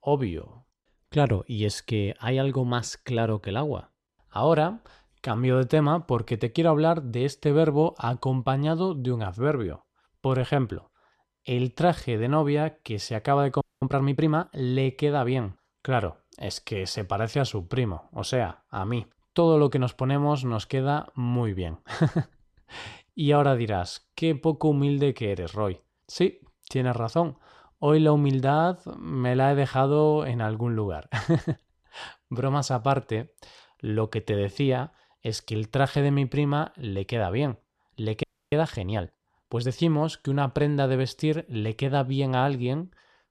obvio. Claro, y es que hay algo más claro que el agua. Ahora, cambio de tema porque te quiero hablar de este verbo acompañado de un adverbio. Por ejemplo, el traje de novia que se acaba de comprar mi prima le queda bien. Claro. Es que se parece a su primo, o sea, a mí. Todo lo que nos ponemos nos queda muy bien. y ahora dirás, qué poco humilde que eres, Roy. Sí, tienes razón. Hoy la humildad me la he dejado en algún lugar. Bromas aparte, lo que te decía es que el traje de mi prima le queda bien, le queda genial. Pues decimos que una prenda de vestir le queda bien a alguien